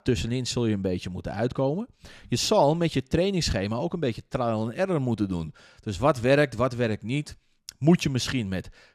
zul je een beetje moeten uitkomen. Je zal met je trainingsschema ook een beetje trial en error moeten doen. Dus wat werkt, wat werkt niet? Moet je misschien met